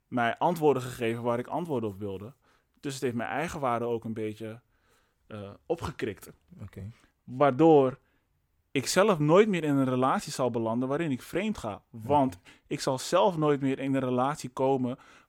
mij antwoorden gegeven waar ik antwoorden op wilde. Dus het heeft mijn eigen waarde ook een beetje uh, opgekrikt. Okay. Waardoor ik zelf nooit meer in een relatie zal belanden waarin ik vreemd ga. Want okay. ik zal zelf nooit meer in een relatie komen